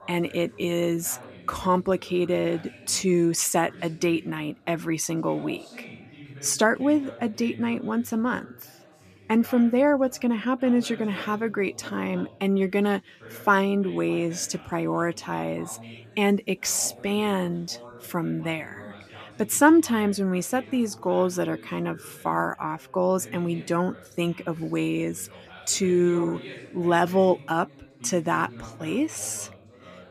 and it is complicated to set a date night every single week. Start with a date night once a month. And from there, what's going to happen is you're going to have a great time and you're going to find ways to prioritize and expand from there but sometimes when we set these goals that are kind of far off goals and we don't think of ways to level up to that place